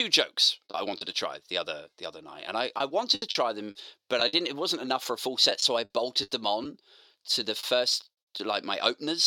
jokes that I wanted to try the other the other night and I, I wanted to try them but I didn't it wasn't enough for a full set so I bolted them on to the first like my